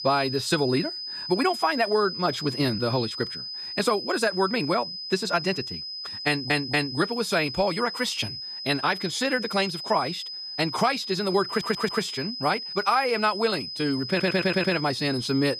by this civil leader. But we don't find that word much within the Holy Scripture. And so what does that word mean? Well... This is identity. And Grippa was saying, Paul, you're a Christian, and I've considered the claims of Christ, and Christ is in the word Christian, right? But I am not willing to repent of my sin and submit